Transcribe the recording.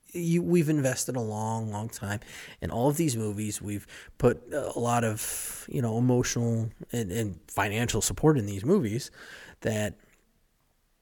you, we've invested a long, long time in all of these movies. We've put a lot of, you know, emotional and, and financial support in these movies that,